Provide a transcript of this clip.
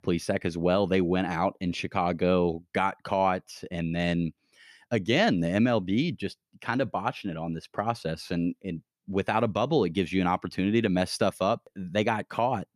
Plesac as well. They went out in Chicago, got caught, and then again, the MLB just kind of botching it on this process and and without a bubble it gives you an opportunity to mess stuff up they got caught